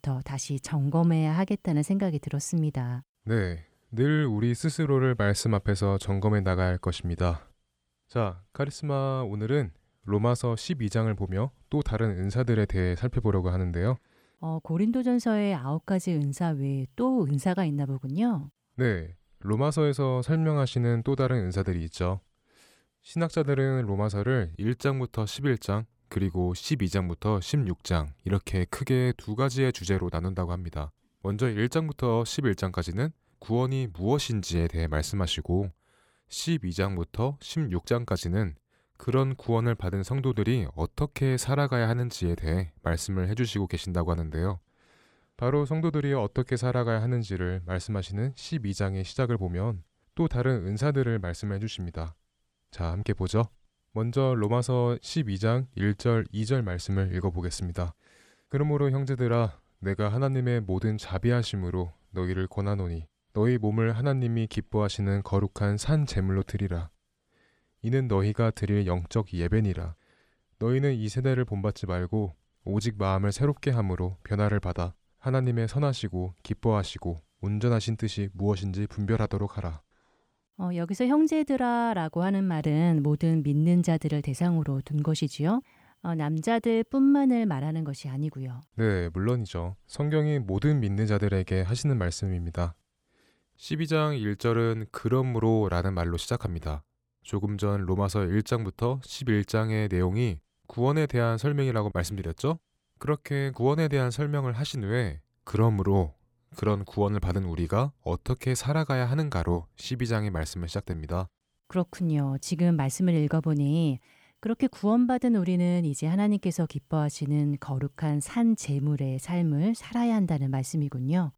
다시 점검해야 하겠다는 생각이 들었습니다. 네, 늘 우리 스스로를 말씀 앞에서 점검해 나가야 할 것입니다. 자, 카리스마 오늘은 로마서 12장을 보며 또 다른 은사들에 대해 살펴보려고 하는데요. 어, 고린도전서의 아홉 가지 은사 외에 또 은사가 있나 보군요. 네. 로마서에서 설명하시는 또 다른 은사들이 있죠. 신학자들은 로마서를 1장부터 11장, 그리고 12장부터 16장, 이렇게 크게 두 가지의 주제로 나눈다고 합니다. 먼저 1장부터 11장까지는 구원이 무엇인지에 대해 말씀하시고, 12장부터 16장까지는 그런 구원을 받은 성도들이 어떻게 살아가야 하는지에 대해 말씀을 해주시고 계신다고 하는데요. 바로 성도들이 어떻게 살아가야 하는지를 말씀하시는 12장의 시작을 보면 또 다른 은사들을 말씀해 주십니다. 자 함께 보죠. 먼저 로마서 12장 1절 2절 말씀을 읽어 보겠습니다. 그러므로 형제들아 내가 하나님의 모든 자비하심으로 너희를 권하노니 너희 몸을 하나님이 기뻐하시는 거룩한 산재물로 드리라. 이는 너희가 드릴 영적 예배니라 너희는 이 세대를 본받지 말고 오직 마음을 새롭게 함으로 변화를 받아 하나님의 선하시고 기뻐하시고 온전하신 뜻이 무엇인지 분별하도록 하라 어, 여기서 형제들아 라고 하는 말은 모든 믿는 자들을 대상으로 둔 것이지요 어, 남자들 뿐만을 말하는 것이 아니고요 네 물론이죠 성경이 모든 믿는 자들에게 하시는 말씀입니다 12장 1절은 그럼으로 라는 말로 시작합니다 조금 전 로마서 1장부터 11장의 내용이 구원에 대한 설명이라고 말씀드렸죠? 그렇게 구원에 대한 설명을 하신 후에 그러므로 그런 구원을 받은 우리가 어떻게 살아가야 하는가로 12장의 말씀을 시작됩니다. 그렇군요. 지금 말씀을 읽어보니 그렇게 구원받은 우리는 이제 하나님께서 기뻐하시는 거룩한 산재물의 삶을 살아야 한다는 말씀이군요.